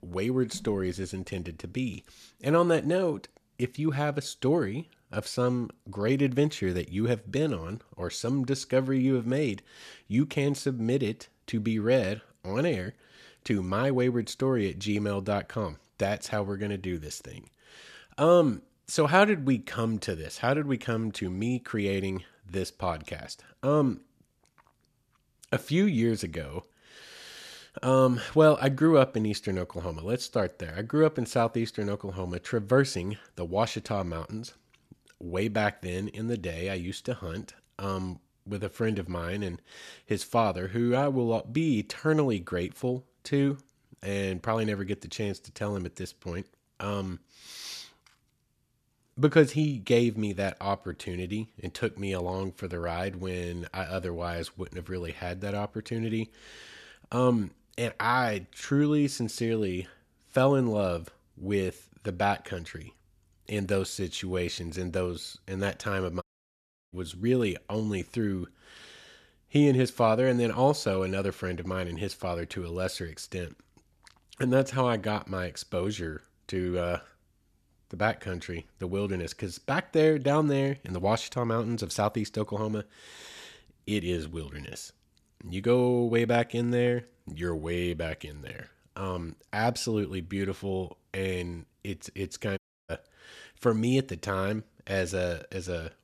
wayward stories is intended to be. And on that note, if you have a story of some great adventure that you have been on or some discovery you have made, you can submit it to be read on air to my at gmail.com. That's how we're going to do this thing. Um, so, how did we come to this? How did we come to me creating this podcast? Um, A few years ago, um, well, I grew up in eastern Oklahoma. Let's start there. I grew up in southeastern Oklahoma, traversing the Washita Mountains. Way back then in the day, I used to hunt um, with a friend of mine and his father, who I will be eternally grateful to and probably never get the chance to tell him at this point. Um, because he gave me that opportunity and took me along for the ride when I otherwise wouldn't have really had that opportunity. Um, and I truly sincerely fell in love with the back country in those situations in those in that time of my it was really only through he and his father. And then also another friend of mine and his father to a lesser extent. And that's how I got my exposure to, uh, the back country, the wilderness. Cause back there, down there in the Washita mountains of Southeast Oklahoma, it is wilderness. You go way back in there, you're way back in there. Um, absolutely beautiful. And it's, it's kind for me at the time as a, as a,